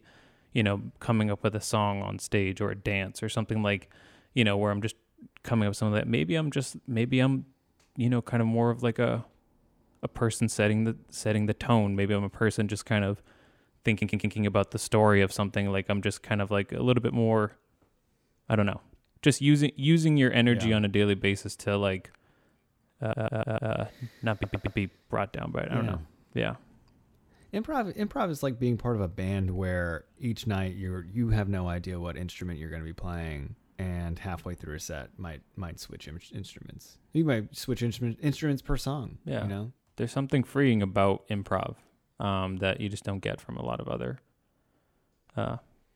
you know, coming up with a song on stage or a dance or something like, you know, where I'm just coming up with some of that. Maybe I'm just maybe I'm, you know, kind of more of like a a person setting the setting the tone. Maybe I'm a person just kind of. Thinking about the story of something like I'm just kind of like a little bit more, I don't know. Just using using your energy yeah. on a daily basis to like, uh, not be brought down by it. I yeah. don't know. Yeah. Improv improv is like being part of a band where each night you you have no idea what instrument you're going to be playing, and halfway through a set might might switch Im- instruments. You might switch instruments instruments per song. Yeah. You know? There's something freeing about improv um, that you just don't get from a lot of other. Uh,